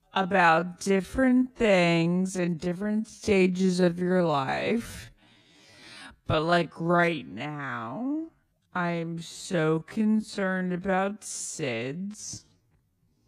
about different things and different stages of your life. But like right now, I am so concerned about SIDS,